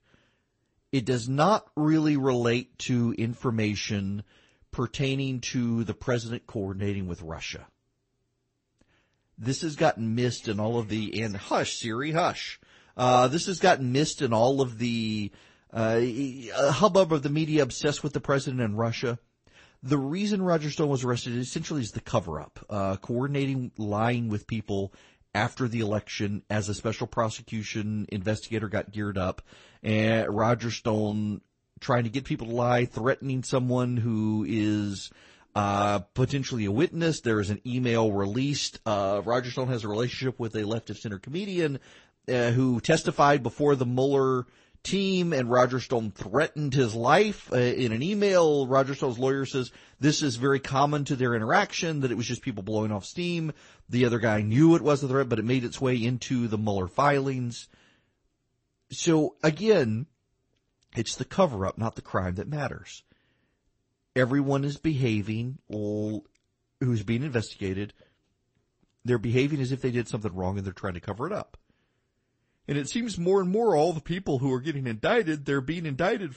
It does not really relate to information pertaining to the president coordinating with Russia. This has gotten missed in all of the, and hush, Siri, hush. Uh, this has gotten missed in all of the. Uh, a hubbub of the media obsessed with the president and Russia. The reason Roger Stone was arrested essentially is the cover up, uh, coordinating lying with people after the election as a special prosecution investigator got geared up. And Roger Stone trying to get people to lie, threatening someone who is uh, potentially a witness. There is an email released. Uh, Roger Stone has a relationship with a left of center comedian uh, who testified before the Mueller. Team and Roger Stone threatened his life uh, in an email. Roger Stone's lawyer says this is very common to their interaction that it was just people blowing off steam. The other guy knew it was a threat, but it made its way into the Mueller filings. So, again, it's the cover up, not the crime that matters. Everyone is behaving all who's being investigated, they're behaving as if they did something wrong and they're trying to cover it up and it seems more and more all the people who are getting indicted, they're being indicted